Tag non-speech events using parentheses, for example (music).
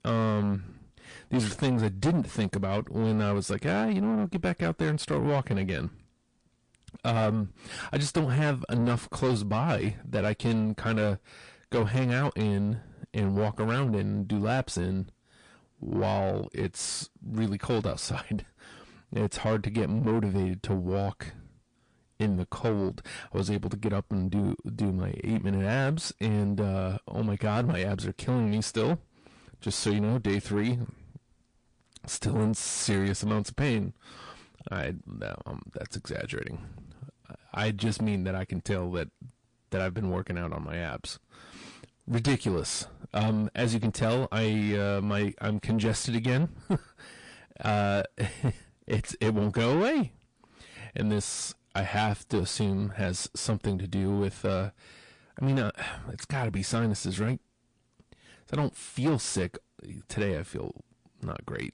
Um, these are things I didn't think about when I was like, ah, you know what, I'll get back out there and start walking again. Um, I just don't have enough close by that I can kind of. Go hang out in and walk around in and do laps in, while it's really cold outside. It's hard to get motivated to walk in the cold. I was able to get up and do do my eight minute abs, and uh, oh my god, my abs are killing me still. Just so you know, day three, still in serious amounts of pain. I no, um, that's exaggerating. I just mean that I can tell that, that I've been working out on my abs ridiculous um as you can tell i uh, my i'm congested again (laughs) uh (laughs) it's it won't go away and this i have to assume has something to do with uh i mean uh, it's got to be sinuses right so i don't feel sick today i feel not